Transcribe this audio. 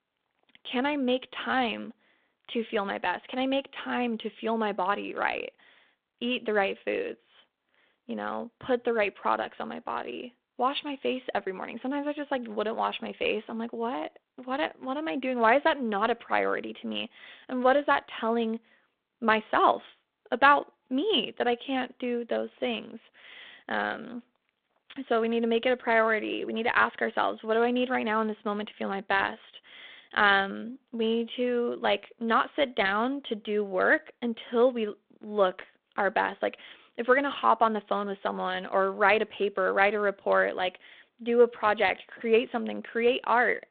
Can I make time to feel my best? Can I make time to feel my body right? Eat the right foods, you know, put the right products on my body, wash my face every morning. Sometimes I just like wouldn't wash my face. I'm like, what? What what am I doing? Why is that not a priority to me? And what is that telling myself about me that I can't do those things? Um so we need to make it a priority. We need to ask ourselves, what do I need right now in this moment to feel my best? Um, we need to like not sit down to do work until we look our best. Like if we're going to hop on the phone with someone or write a paper, write a report, like do a project, create something, create art.